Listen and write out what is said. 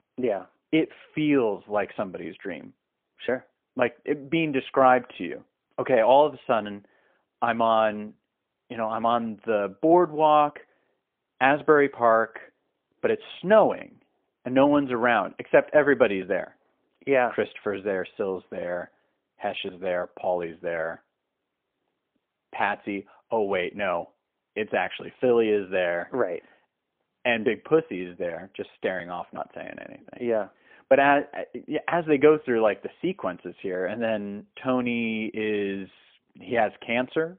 Yeah. It feels like somebody's dream. Sure. Like it being described to you. Okay. All of a sudden I'm on, you know, I'm on the boardwalk Asbury park, but it's snowing and no one's around except everybody's there. Yeah. Christopher's there. Sill's there. Hesh is there Polly's there. Patsy. oh wait no, it's actually Philly is there right. and Big Pussy's there just staring off not saying anything. yeah but as, as they go through like the sequences here and then Tony is he has cancer